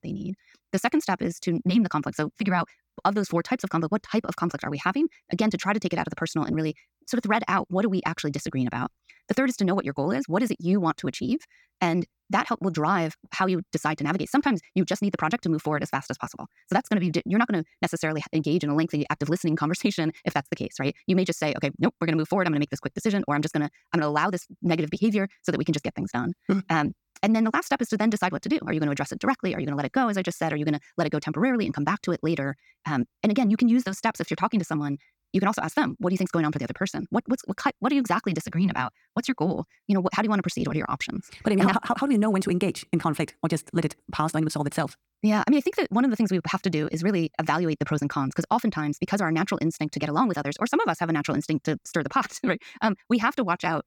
they need? The second step is to name the conflict. So figure out of those four types of conflict, what type of conflict are we having? Again, to try to take it out of the personal and really sort of thread out what are we actually disagreeing about? The third is to know what your goal is. What is it you want to achieve? And that help will drive how you decide to navigate. Sometimes you just need the project to move forward as fast as possible so that's going to be you're not going to necessarily engage in a lengthy active listening conversation if that's the case right you may just say okay nope we're going to move forward i'm going to make this quick decision or i'm just going to i'm going to allow this negative behavior so that we can just get things done mm-hmm. um, and then the last step is to then decide what to do are you going to address it directly are you going to let it go as i just said are you going to let it go temporarily and come back to it later um, and again, you can use those steps. If you're talking to someone, you can also ask them, "What do you think's going on for the other person? What what's what? What are you exactly disagreeing about? What's your goal? You know, what how do you want to proceed? What are your options?" But I Amy, mean, how, how how do you know when to engage in conflict or just let it pass or even solve itself? Yeah. I mean, I think that one of the things we have to do is really evaluate the pros and cons. Cause oftentimes, because of our natural instinct to get along with others, or some of us have a natural instinct to stir the pots, right? Um, we have to watch out